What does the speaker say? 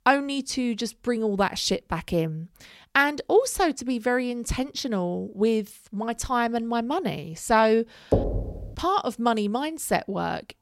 only to just bring all that shit back in and also to be very intentional with my time and my money so part of money mindset work